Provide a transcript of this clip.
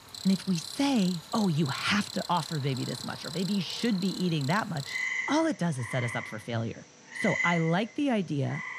And if we say, oh, you have to offer the baby this much or baby should be eating that much, all it does is set us up for failure. So I like the idea